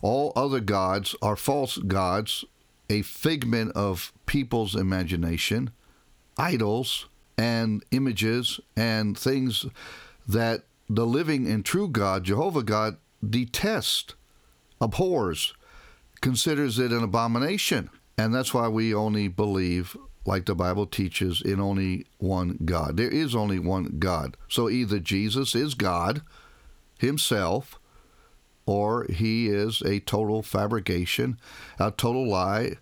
All other gods are false gods, a figment of people's imagination, idols and images and things. That the living and true God, Jehovah God, detests, abhors, considers it an abomination. And that's why we only believe, like the Bible teaches, in only one God. There is only one God. So either Jesus is God himself, or he is a total fabrication, a total lie.